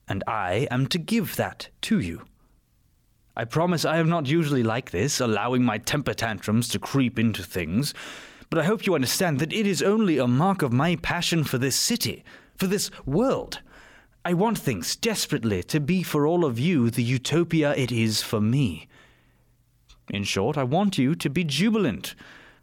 and I am to give that to you. I promise I am not usually like this, allowing my temper tantrums to creep into things, but I hope you understand that it is only a mark of my passion for this city, for this world. I want things desperately to be for all of you the utopia it is for me in short I want you to be jubilant